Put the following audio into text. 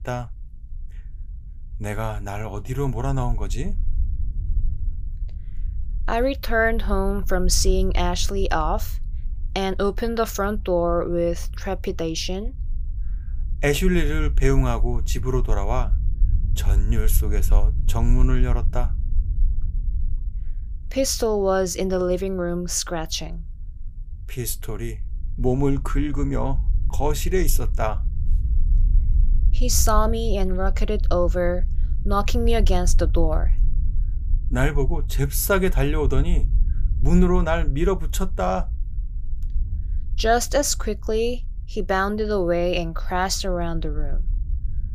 returned home from seeing Ashley off and opened the front door with trepidation. 애슐리를 배웅하고 집으로 돌아와 전율 속에서 정문을 열었다. Room, 피스톨이 몸을 긁으며 거실에 있었다. 날 보고 잽싸게 달려오더니 문으로 날 밀어붙였다. 아주 빠르게 He bounded away and crashed around the room.